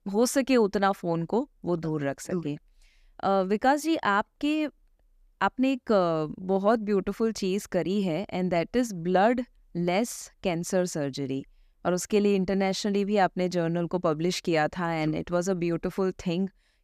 हो सके उतना फोन को वो दूर True. रख सके uh, विकास जी आपके आपने एक बहुत ब्यूटिफुल चीज करी है and that is blood less cancer surgery और उसके लिए इंटरनेशनली भी आपने जर्नल को पब्लिश किया था and it was a beautiful thing